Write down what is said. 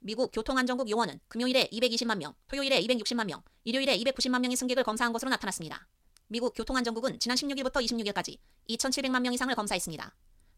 미국 교통안전국 요원은 금요일에 220만 명, 토요일에 260만 명, 일요일에 290만 명이 승객을 검사한 것으로 나타났습니다. 미국 교통안전국은 지난 16일부터 26일까지 2,700만 명 이상을 검사했습니다.